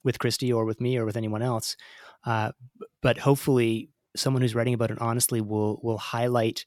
with christie or with me or with anyone else uh, but hopefully someone who's writing about it honestly will will highlight